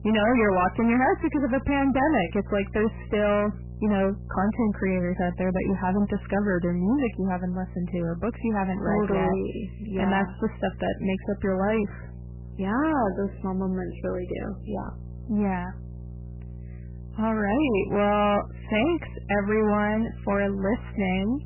you know you're locked in your house because of a pandemic it's like there's still you know content creators out there that you haven't discovered or music you haven't listened to or books you haven't totally. read yet yeah. and that's the stuff that makes up your life yeah those small moments really do yeah yeah all right well thanks everyone for listening